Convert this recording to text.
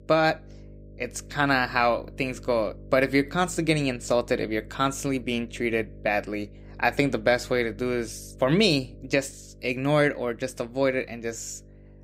but it's kind of how things go but if you're constantly getting insulted if you're constantly being treated badly i think the best way to do it is for me just ignore it or just avoid it and just.